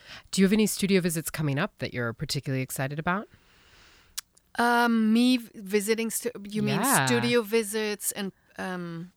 Do you have any studio visits coming up that you're particularly excited about? Um, Me v- visiting, stu- you yeah. mean studio visits and. Um,